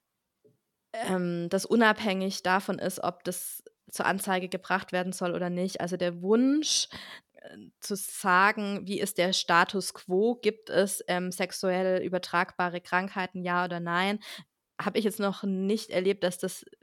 ähm, das unabhängig davon ist, ob das zur Anzeige gebracht werden soll oder nicht. Also der Wunsch äh, zu sagen, wie ist der Status quo? Gibt es ähm, sexuell übertragbare Krankheiten, ja oder nein? Habe ich jetzt noch nicht erlebt, dass, das